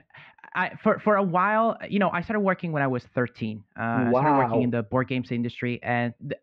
I, for for a while you know I started working when I was 13 uh wow. I started working in the board games industry and th-